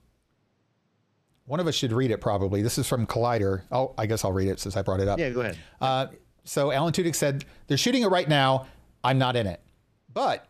One of us should read it. Probably this is from Collider. Oh, I guess I'll read it since I brought it up. Yeah, go ahead. Uh, so Alan Tudyk said, "They're shooting it right now. I'm not in it. But